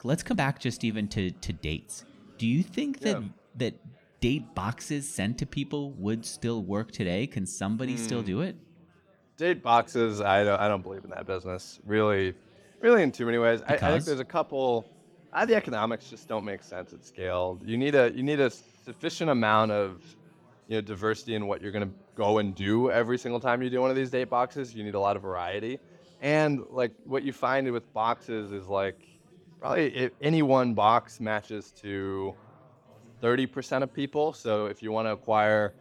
let's come back just even to, to dates do you think that yeah. that Date boxes sent to people would still work today. Can somebody mm. still do it? Date boxes. I don't. I don't believe in that business. Really, really in too many ways. I, I think there's a couple. Uh, the economics just don't make sense at scale. You need a. You need a sufficient amount of. You know diversity in what you're going to go and do every single time you do one of these date boxes. You need a lot of variety. And like what you find with boxes is like probably if any one box matches to. 30% of people so if you want to acquire